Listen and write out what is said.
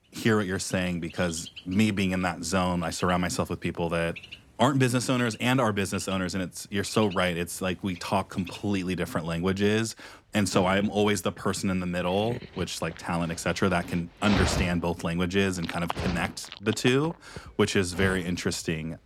hear what you're saying because me being in that zone, I surround myself with people that. Aren't business owners and are business owners. And it's, you're so right. It's like we talk completely different languages. And so I'm always the person in the middle, which like talent, et cetera, that can understand both languages and kind of connect the two, which is very interesting.